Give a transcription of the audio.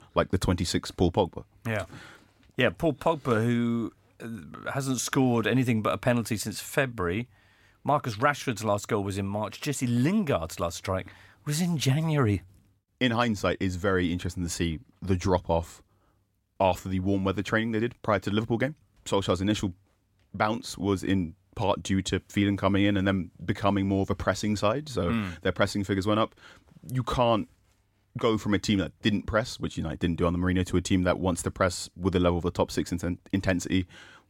like the 26 Paul Pogba. Yeah. Yeah, Paul Pogba, who hasn't scored anything but a penalty since February. Marcus Rashford's last goal was in March. Jesse Lingard's last strike was in January. In hindsight, it's very interesting to see the drop off after the warm weather training they did prior to the Liverpool game. Solskjaer's initial bounce was in part due to feeling coming in and then becoming more of a pressing side so mm. their pressing figures went up you can't go from a team that didn't press which United didn't do on the marina to a team that wants to press with the level of the top six intensity